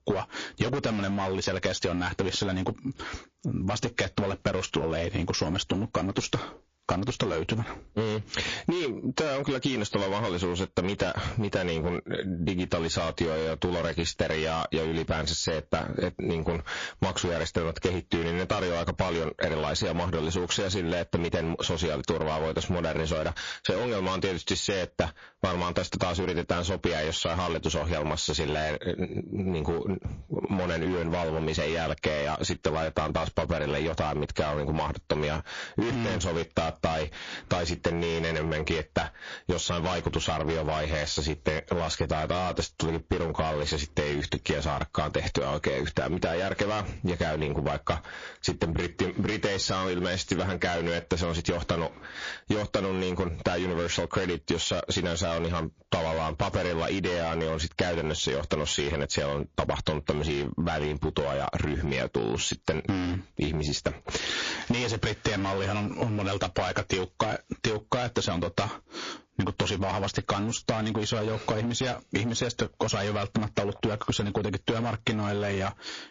Joku tämmöinen malli selkeästi on nähtävissä sillä niinku, vastikkeet perustulolle ei niinku, Suomessa tunnu kannatusta. Kannatusta löytyvän? Mm. Niin, tämä on kyllä kiinnostava mahdollisuus, että mitä, mitä niin kuin digitalisaatio ja tulorekisteri ja, ja ylipäänsä se, että, että niin kuin maksujärjestelmät kehittyy, niin ne tarjoaa aika paljon erilaisia mahdollisuuksia sille, että miten sosiaaliturvaa voitaisiin modernisoida. Se ongelma on tietysti se, että Varmaan tästä taas yritetään sopia jossain hallitusohjelmassa silleen, niin kuin monen yön valvomisen jälkeen ja sitten laitetaan taas paperille jotain, mitkä on niin kuin mahdottomia yhteensovittaa mm. tai, tai sitten niin enemmänkin, että jossain vaikutusarviovaiheessa sitten lasketaan, että Aa, tästä tulikin pirun kallis ja sitten ei yhtäkkiä saarkkaan tehtyä oikein yhtään mitään järkevää ja käy niin kuin vaikka sitten Britti, Briteissä on ilmeisesti vähän käynyt, että se on sitten johtanut johtanut niin kuin tämä Universal Credit, jossa sinänsä on ihan tavallaan paperilla ideaa, niin on sitten käytännössä johtanut siihen, että siellä on tapahtunut tämmöisiä ryhmiä tullut sitten mm. ihmisistä. Niin, ja se brittien mallihan on, on monelta paikalta tiukkaa, tiukkaa, että se on tota, niin kuin tosi vahvasti kannustaa niin kuin isoja joukkoa ihmisiä, koska osa ei ole välttämättä ollut työkykyissä, niin kuitenkin työmarkkinoille ja,